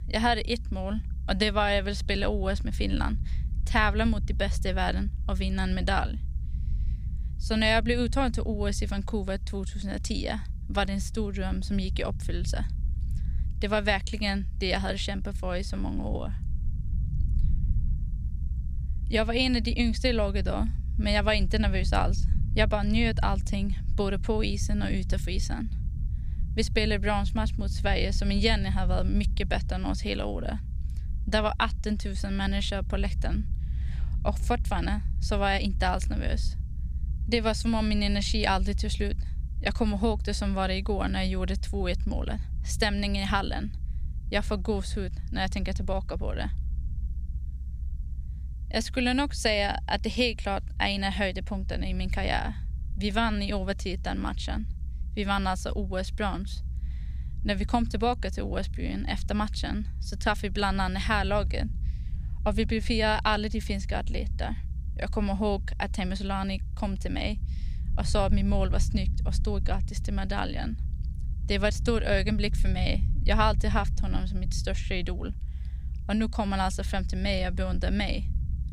Jag hade ett mål och det var att jag ville spela OS med Finland, tävla mot de bästa i världen och vinna en medalj. Så när jag blev uttagen till OS i Vancouver 2010 var det en stor dröm som gick i uppfyllelse. Det var verkligen det jag hade kämpat för i så många år. Jag var en av de yngsta i laget då, men jag var inte nervös alls. Jag bara njöt allting, både på isen och utanför isen. Vi spelade bronsmatch mot Sverige, som igen hade varit mycket bättre än oss hela året. Det var 18 000 människor på läktaren och fortfarande så var jag inte alls nervös. Det var som om min energi aldrig tog slut. Jag kommer ihåg det som var det igår när jag gjorde 2-1-målet. Stämningen i hallen. Jag får gåshud när jag tänker tillbaka på det. Jag skulle nog säga att det helt klart är en av höjdpunkterna i min karriär. Vi vann i Övertid den matchen. Vi vann alltså OS-brons. När vi kom tillbaka till OS-byrån efter matchen så träffade vi bland annat här lagen. och vi blev fira alla de finska atleter. Jag kommer ihåg att Teemu Solani kom till mig och sa att mitt mål var snyggt och stod grattis till medaljen. Det var ett stort ögonblick för mig. Jag har alltid haft honom som mitt största idol och nu kommer han alltså fram till mig och bundar mig.